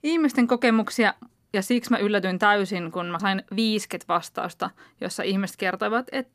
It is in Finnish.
ihmisten kokemuksia. Ja siksi mä yllätyin täysin, kun mä sain viisket vastausta, jossa ihmiset kertoivat,